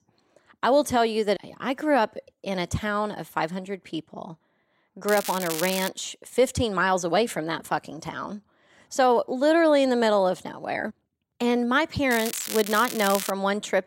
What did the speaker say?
I will tell you that I grew up in a town of five hundred people Grew up on a ranch 15 miles away from that fucking town. So, literally in the middle of nowhere. And my parents would not know from one trip